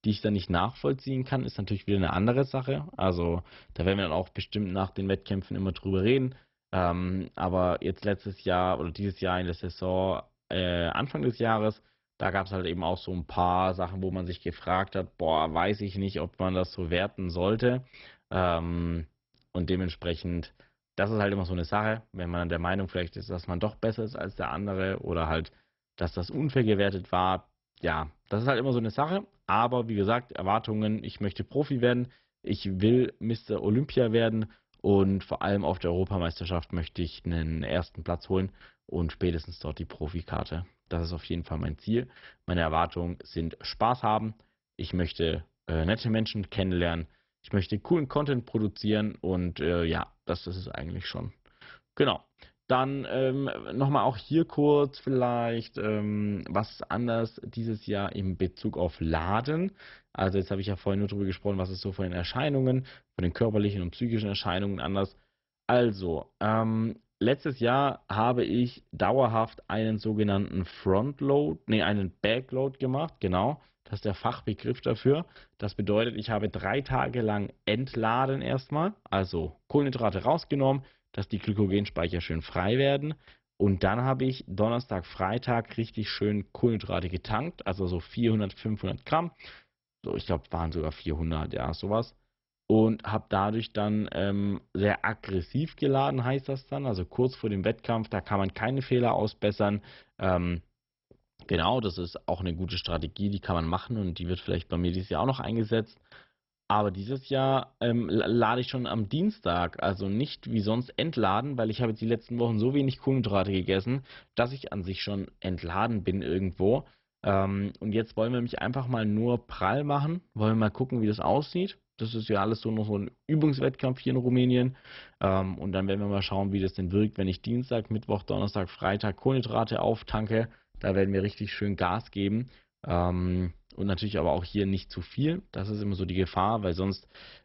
die ich dann nicht nachvollziehen kann, ist natürlich wieder eine andere Sache. Also da werden wir dann auch bestimmt nach den Wettkämpfen immer drüber reden. Ähm, aber jetzt letztes Jahr oder dieses Jahr in der Saison, äh, Anfang des Jahres, da gab es halt eben auch so ein paar Sachen, wo man sich gefragt hat, boah, weiß ich nicht, ob man das so werten sollte. Ähm, und dementsprechend, das ist halt immer so eine Sache, wenn man an der Meinung vielleicht ist, dass man doch besser ist als der andere oder halt, dass das unfair gewertet war. Ja, das ist halt immer so eine Sache. Aber wie gesagt, Erwartungen, ich möchte Profi werden. Ich will Mr. Olympia werden. Und vor allem auf der Europameisterschaft möchte ich einen ersten Platz holen und spätestens dort die Profikarte. Das ist auf jeden Fall mein Ziel. Meine Erwartungen sind Spaß haben. Ich möchte äh, nette Menschen kennenlernen. Ich möchte coolen Content produzieren und äh, ja, das, das ist es eigentlich schon. Genau. Dann ähm, nochmal auch hier kurz vielleicht, ähm, was anders dieses Jahr in Bezug auf Laden. Also jetzt habe ich ja vorhin nur darüber gesprochen, was ist so von den Erscheinungen, von den körperlichen und psychischen Erscheinungen anders. Also, ähm, letztes Jahr habe ich dauerhaft einen sogenannten Frontload, nee, einen Backload gemacht, genau. Das ist der Fachbegriff dafür. Das bedeutet, ich habe drei Tage lang entladen, erstmal, also Kohlenhydrate rausgenommen, dass die Glykogenspeicher schön frei werden. Und dann habe ich Donnerstag, Freitag richtig schön Kohlenhydrate getankt, also so 400, 500 Gramm. So, ich glaube, waren sogar 400, ja, sowas. Und habe dadurch dann ähm, sehr aggressiv geladen, heißt das dann. Also kurz vor dem Wettkampf, da kann man keine Fehler ausbessern. Ähm. Genau, das ist auch eine gute Strategie, die kann man machen und die wird vielleicht bei mir dieses Jahr auch noch eingesetzt. Aber dieses Jahr ähm, lade ich schon am Dienstag, also nicht wie sonst entladen, weil ich habe jetzt die letzten Wochen so wenig Kohlenhydrate gegessen, dass ich an sich schon entladen bin irgendwo. Ähm, und jetzt wollen wir mich einfach mal nur prall machen, wollen wir mal gucken, wie das aussieht. Das ist ja alles so noch so ein Übungswettkampf hier in Rumänien. Ähm, und dann werden wir mal schauen, wie das denn wirkt, wenn ich Dienstag, Mittwoch, Donnerstag, Freitag Kohlenhydrate auftanke. Da werden wir richtig schön Gas geben. Ähm, und natürlich aber auch hier nicht zu viel. Das ist immer so die Gefahr, weil sonst